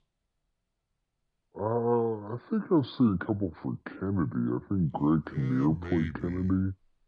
Uh, I think I've seen a couple for Kennedy. I think Greg Kinnear yeah, played maybe. Kennedy.